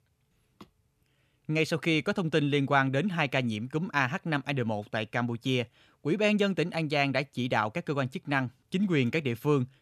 Ngay sau khi có thông tin liên quan đến hai ca nhiễm cúm AH5N1 tại Campuchia, Ủy ban dân tỉnh An Giang đã chỉ đạo các cơ quan chức năng, chính quyền các địa phương,